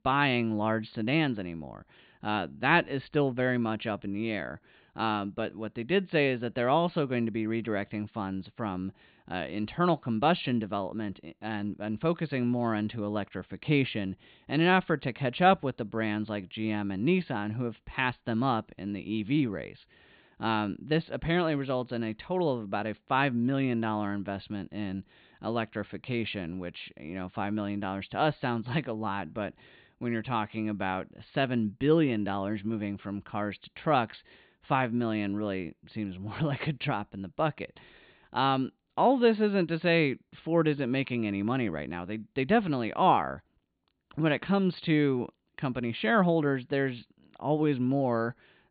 buying large sedans anymore. Uh, that is still very much up in the air. Uh, but what they did say is that they're also going to be redirecting funds from uh, internal combustion development and, and focusing more into electrification in an effort to catch up with the brands like GM and Nissan, who have passed them up in the EV race. Um, this apparently results in a total of about a $5 million investment in electrification, which, you know, $5 million to us sounds like a lot, but when you're talking about $7 billion moving from cars to trucks, Five million really seems more like a drop in the bucket. Um, all this isn't to say Ford isn't making any money right now. They they definitely are. When it comes to company shareholders, there's always more